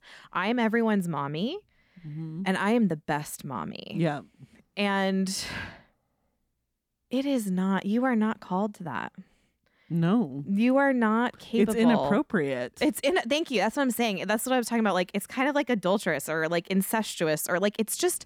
I am everyone's mommy mm-hmm. and I am the best mommy. Yeah. And it is not you are not called to that. No, you are not capable. It's inappropriate. It's in. Thank you. That's what I'm saying. That's what I was talking about. Like it's kind of like adulterous or like incestuous or like it's just